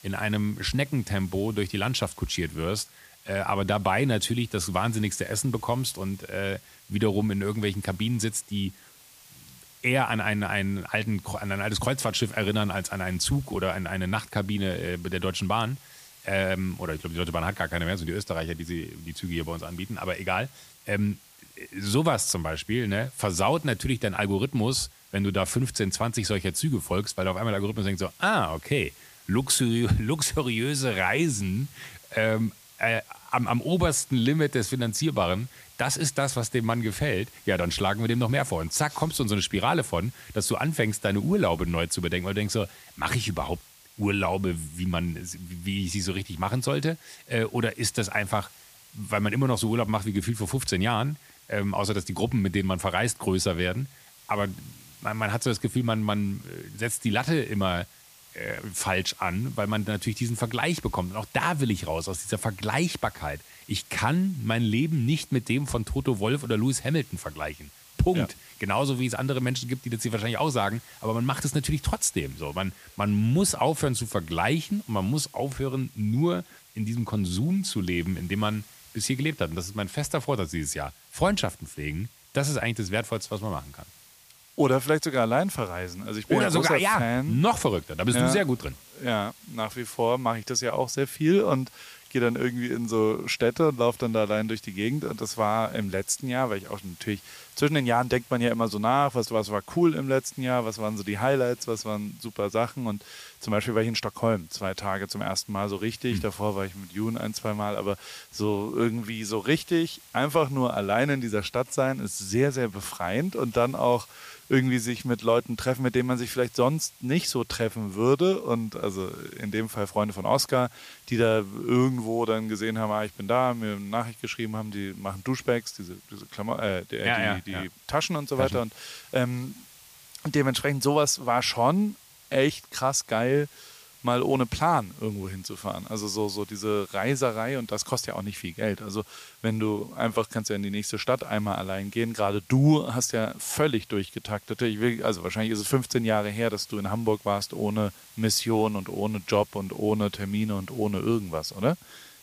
in einem Schneckentempo durch die Landschaft kutschiert wirst, äh, aber dabei natürlich das wahnsinnigste Essen bekommst und äh, wiederum in irgendwelchen Kabinen sitzt, die eher an, einen, einen alten, an ein altes Kreuzfahrtschiff erinnern, als an einen Zug oder an eine Nachtkabine äh, der Deutschen Bahn. Ähm, oder ich glaube, die Deutsche Bahn hat gar keine mehr, so die Österreicher, die sie die Züge hier bei uns anbieten, aber egal. Ähm, sowas zum Beispiel ne, versaut natürlich dein Algorithmus, wenn du da 15, 20 solcher Züge folgst, weil du auf einmal der Algorithmus denkt so, ah, okay, Luxuriö- luxuriöse Reisen ähm, äh, am, am obersten Limit des Finanzierbaren, das ist das, was dem Mann gefällt. Ja, dann schlagen wir dem noch mehr vor und zack, kommst du in so eine Spirale von, dass du anfängst, deine Urlaube neu zu bedenken, weil du denkst so, mache ich überhaupt? Urlaube, wie man, wie ich sie so richtig machen sollte, oder ist das einfach, weil man immer noch so Urlaub macht wie gefühlt vor 15 Jahren? Ähm, außer dass die Gruppen, mit denen man verreist, größer werden. Aber man, man hat so das Gefühl, man man setzt die Latte immer äh, falsch an, weil man natürlich diesen Vergleich bekommt. Und auch da will ich raus aus dieser Vergleichbarkeit. Ich kann mein Leben nicht mit dem von Toto Wolf oder Lewis Hamilton vergleichen. Punkt. Ja. Genauso wie es andere Menschen gibt, die das hier wahrscheinlich auch sagen. Aber man macht es natürlich trotzdem so. Man, man muss aufhören zu vergleichen und man muss aufhören, nur in diesem Konsum zu leben, in dem man bis hier gelebt hat. Und das ist mein fester Vorsatz dieses Jahr. Freundschaften pflegen, das ist eigentlich das Wertvollste, was man machen kann. Oder vielleicht sogar allein verreisen. Also ich bin Oder sogar, ja Fan. noch verrückter. Da bist ja. du sehr gut drin. Ja, nach wie vor mache ich das ja auch sehr viel und gehe dann irgendwie in so Städte und laufe dann da allein durch die Gegend und das war im letzten Jahr, weil ich auch schon, natürlich, zwischen den Jahren denkt man ja immer so nach, was, was war cool im letzten Jahr, was waren so die Highlights, was waren super Sachen und zum Beispiel war ich in Stockholm zwei Tage zum ersten Mal so richtig, mhm. davor war ich mit Jun ein, zwei Mal, aber so irgendwie so richtig, einfach nur alleine in dieser Stadt sein, ist sehr, sehr befreiend und dann auch irgendwie sich mit Leuten treffen, mit denen man sich vielleicht sonst nicht so treffen würde und also in dem Fall Freunde von Oscar, die da irgendwo dann gesehen haben, ah, ich bin da, mir eine Nachricht geschrieben haben, die machen Duschbags, diese, diese Klammer, äh, die, äh, die, ja, ja, die, die ja. Taschen und so Taschen. weiter und ähm, dementsprechend sowas war schon echt krass geil mal ohne Plan irgendwo hinzufahren. Also so, so diese Reiserei und das kostet ja auch nicht viel Geld. Also wenn du einfach kannst ja in die nächste Stadt einmal allein gehen, gerade du hast ja völlig durchgetaktet. Ich will, also wahrscheinlich ist es 15 Jahre her, dass du in Hamburg warst, ohne Mission und ohne Job und ohne Termine und ohne irgendwas, oder?